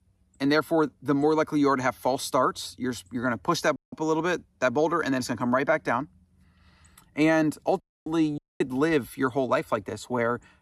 and therefore the more likely you are to have false starts you're you're going to push that up a little bit that boulder and then it's going to come right back down and ultimately could live your whole life like this where